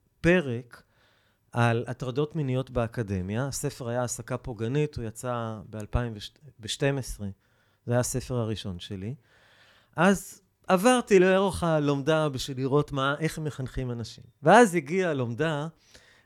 פרק על הטרדות מיניות באקדמיה. הספר היה העסקה פוגענית, הוא יצא ב-2012. זה היה הספר הראשון שלי. אז עברתי לאירוח הלומדה בשביל לראות מה, איך מחנכים אנשים. ואז הגיעה הלומדה.